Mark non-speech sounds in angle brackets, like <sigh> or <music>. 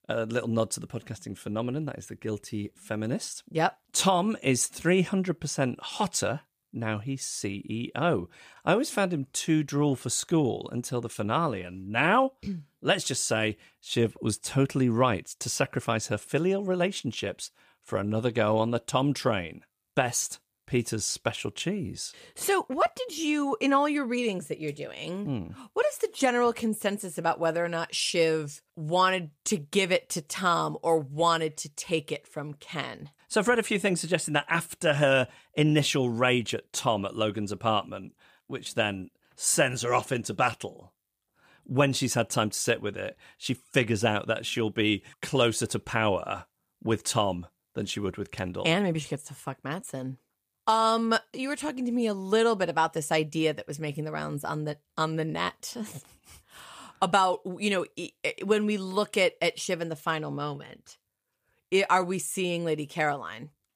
A little nod to the podcasting phenomenon. That is the guilty feminist. Yep. Tom is 300% hotter. Now he's CEO. I always found him too drool for school until the finale. And now, <clears throat> let's just say Shiv was totally right to sacrifice her filial relationships for another go on the Tom train. Best peter's special cheese. so what did you in all your readings that you're doing mm. what is the general consensus about whether or not shiv wanted to give it to tom or wanted to take it from ken so i've read a few things suggesting that after her initial rage at tom at logan's apartment which then sends her off into battle when she's had time to sit with it she figures out that she'll be closer to power with tom than she would with kendall and maybe she gets to fuck matson. Um you were talking to me a little bit about this idea that was making the rounds on the on the net <laughs> about you know e- e- when we look at, at Shiv in the final moment e- are we seeing Lady Caroline